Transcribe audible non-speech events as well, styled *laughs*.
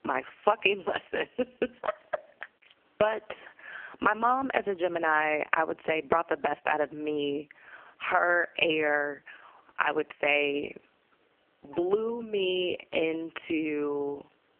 my fucking lesson *laughs* but my mom as a gemini I would say brought the best out of me her air I would say blew me into